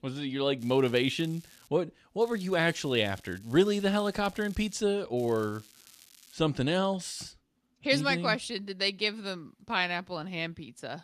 Was it your like motivation? What What were you actually after? Really, the helicopter and pizza, or something else? Here's Anything? my question. Did they give them pineapple and ham pizza?